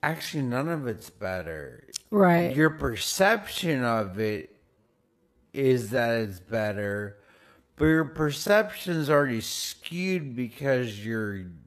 Actually, none of it's better. Right. Your perception of it is that it's better, but your perception is already skewed because you're